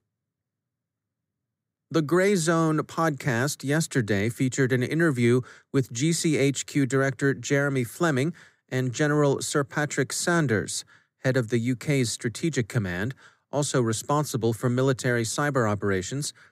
The Grey Zone podcast yesterday featured an interview with GCHQ Director Jeremy Fleming and General Sir Patrick Sanders, head of the UK's Strategic Command, also responsible for military cyber operations,